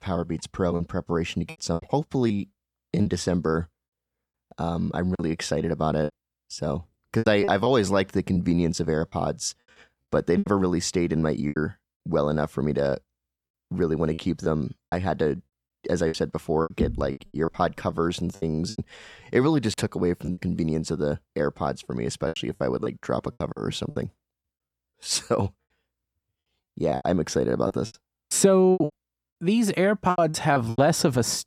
Power Beats Pro in preparation to get some, hopefully in December. Um, I'm really excited about it. Because so. I've always liked the convenience of AirPods, but they never really stayed in my ear well enough for me to really want to keep them. I had to as i've said before get like ear pod covers and things and it really just took away from the convenience of the airpods for me especially if i would like drop a cover or something so yeah i'm excited about this so these airpods have less of a